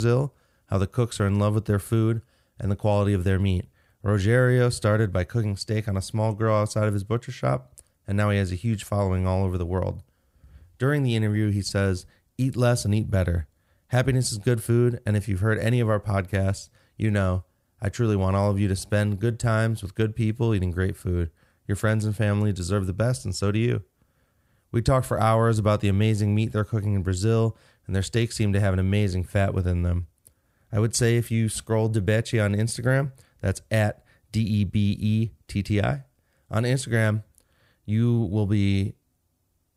how the cooks are in love with their food and the quality of their meat rogerio started by cooking steak on a small grill outside of his butcher shop and now he has a huge following all over the world during the interview he says eat less and eat better happiness is good food and if you've heard any of our podcasts you know I truly want all of you to spend good times with good people eating great food. Your friends and family deserve the best, and so do you. We talked for hours about the amazing meat they're cooking in Brazil, and their steaks seem to have an amazing fat within them. I would say if you scroll Debetchi on Instagram, that's at D E B E T T I, on Instagram, you will be